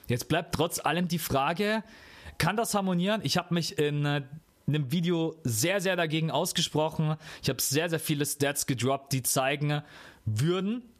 Jetzt bleibt trotz allem die Frage kann das harmonieren? Ich habe mich in, in einem Video sehr sehr dagegen ausgesprochen. Ich habe sehr sehr viele Stats gedroppt, die zeigen würden,